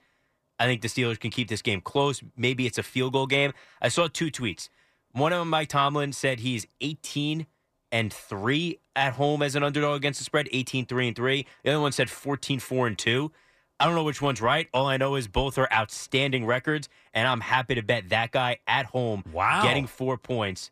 I think the Steelers can keep this game close. Maybe it's a field goal game. I saw two tweets. One of them, Mike Tomlin, said he's 18 and 3 at home as an underdog against the spread, 18 3 3. The other one said 14 4 2. I don't know which one's right. All I know is both are outstanding records, and I'm happy to bet that guy at home wow. getting four points